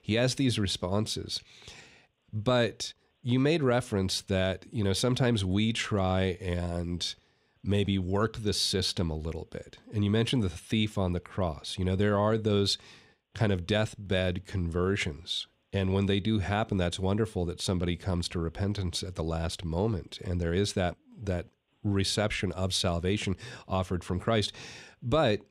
he has these responses. But you made reference that you know sometimes we try and. Maybe work the system a little bit. And you mentioned the thief on the cross. You know, there are those kind of deathbed conversions. And when they do happen, that's wonderful that somebody comes to repentance at the last moment. And there is that, that reception of salvation offered from Christ. But